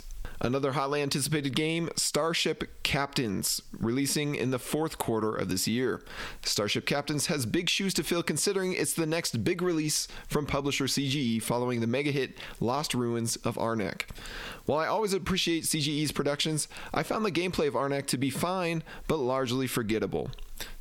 Another highly anticipated game, Starship Captains, releasing in the fourth quarter of this year. Starship Captains has big shoes to fill considering it's the next big release from publisher CGE following the mega hit Lost Ruins of Arnak. While I always appreciate CGE's productions, I found the gameplay of Arnak to be fine but largely forgettable.